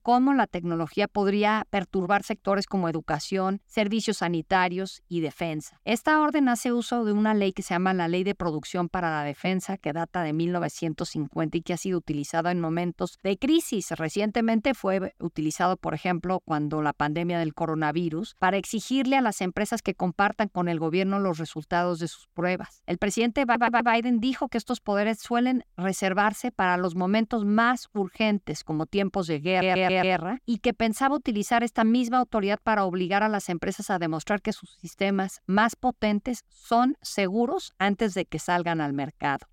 cómo la tecnología podría perturbar sectores como educación, servicios sanitarios y defensa. Esta orden hace uso de una ley que se llama la Ley de Producción para la Defensa que data de 1950 y que ha sido utilizada en momentos de crisis. Recientemente fue utilizado por ejemplo cuando la pandemia del coronavirus para exigirle a la las empresas que compartan con el gobierno los resultados de sus pruebas el presidente biden dijo que estos poderes suelen reservarse para los momentos más urgentes como tiempos de guerra y que pensaba utilizar esta misma autoridad para obligar a las empresas a demostrar que sus sistemas más potentes son seguros antes de que salgan al mercado